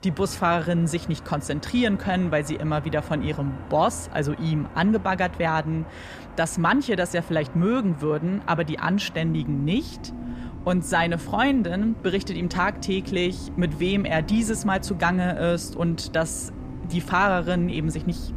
die Busfahrerin sich nicht konzentrieren können, weil sie immer wieder von ihrem Boss, also ihm angebaggert werden, dass manche das ja vielleicht mögen würden, aber die anständigen nicht und seine Freundin berichtet ihm tagtäglich, mit wem er dieses Mal zugange ist und dass die Fahrerinnen eben sich nicht